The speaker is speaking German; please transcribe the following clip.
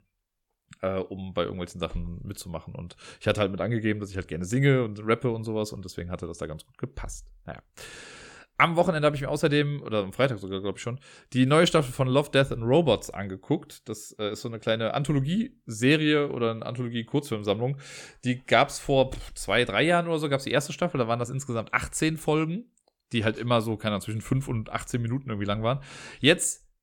Äh, um bei irgendwelchen Sachen mitzumachen und ich hatte halt mit angegeben, dass ich halt gerne singe und rappe und sowas und deswegen hatte das da ganz gut gepasst. Naja. Am Wochenende habe ich mir außerdem, oder am Freitag sogar, glaube ich schon, die neue Staffel von Love, Death and Robots angeguckt. Das äh, ist so eine kleine Anthologie-Serie oder eine Anthologie-Kurzfilmsammlung. Die gab's vor zwei, drei Jahren oder so gab's die erste Staffel, da waren das insgesamt 18 Folgen, die halt immer so, keine Ahnung, zwischen 5 und 18 Minuten irgendwie lang waren. Jetzt